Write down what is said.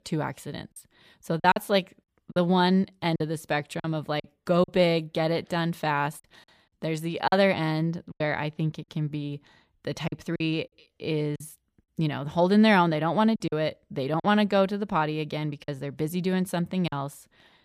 two accidents. So that's like, the one end of the spectrum of like go big get it done fast there's the other end where i think it can be the type three is you know holding their own they don't want to do it they don't want to go to the potty again because they're busy doing something else